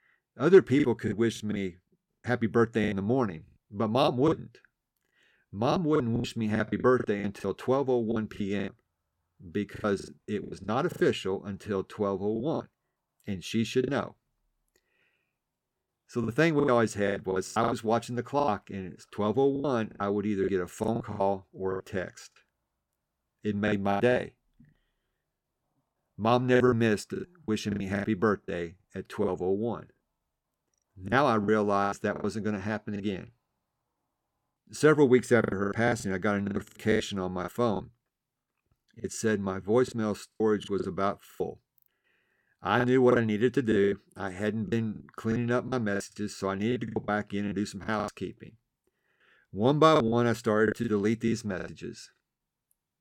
Other people could wish me happy birthday in the morning, but mom wouldn't. Mom wouldn't wish me happy birthday until 1201 p.m. because it was not official until 1201, and she should know. So the thing we always had was I was watching the clock, and it's 1201, I would either get a phone call or a text. It made my day. Mom never missed wishing me happy birthday at 1201. Now I realized that wasn't going to happen again. Several weeks after her passing, I got a notification on my phone. It said my voicemail storage was about full. I knew what I needed to do. I hadn't been cleaning up my messages, so I needed to go back in and do some housekeeping. One by one, I started to delete these messages.